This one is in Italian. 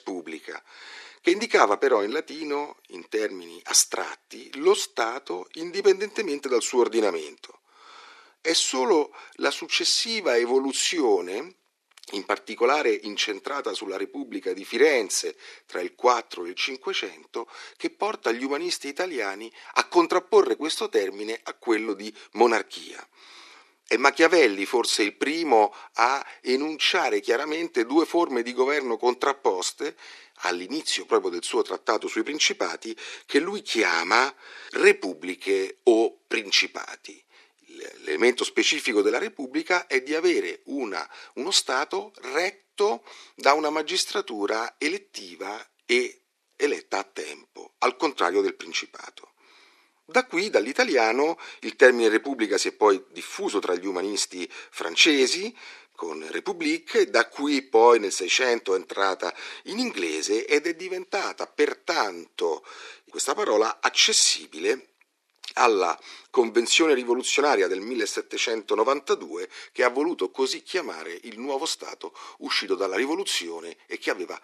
publica, che indicava però in latino, in termini astratti, lo Stato indipendentemente dal suo ordinamento. È solo la successiva evoluzione, in particolare incentrata sulla Repubblica di Firenze tra il 4 e il 500, che porta gli umanisti italiani a contrapporre questo termine a quello di monarchia. È Machiavelli forse il primo a enunciare chiaramente due forme di governo contrapposte all'inizio proprio del suo trattato sui principati che lui chiama repubbliche o principati. L'elemento specifico della repubblica è di avere una, uno Stato retto da una magistratura elettiva e eletta a tempo, al contrario del principato. Da qui, dall'italiano, il termine Repubblica si è poi diffuso tra gli umanisti francesi, con Republique, da qui poi nel Seicento è entrata in inglese ed è diventata pertanto, questa parola, accessibile alla Convenzione Rivoluzionaria del 1792 che ha voluto così chiamare il nuovo Stato uscito dalla Rivoluzione e che aveva